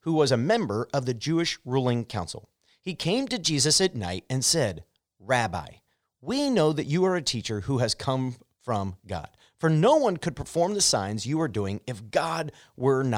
who was a member of the Jewish ruling council. He came to Jesus at night and said, Rabbi, we know that you are a teacher who has come from God, for no one could perform the signs you are doing if God were